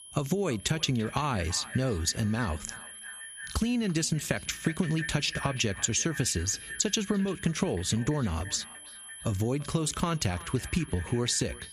Avoid touching your eyes, nose, and mouth. Clean and disinfect frequently touched objects or surfaces such as remote controls and doorknobs. Avoid close contact with people who are sick